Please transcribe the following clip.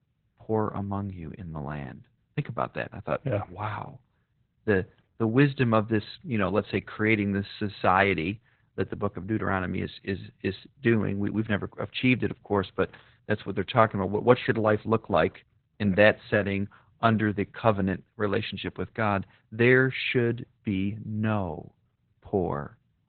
poor among you in the land. Think about that. And I thought, yeah. wow, the the wisdom of this, you know, let's say creating this society that the Book of Deuteronomy is is is doing. We have never achieved it, of course, but that's what they're talking about. What, what should life look like in that setting under the covenant relationship with God? There should be no poor right.